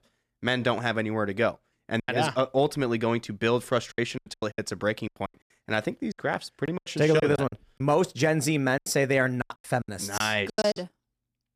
men don't have anywhere to go, and that yeah. is ultimately going to build frustration until it hits a breaking point. And I think these graphs pretty much just Take show Take a look at this one. Most Gen Z men say they are not feminists. Nice. Good.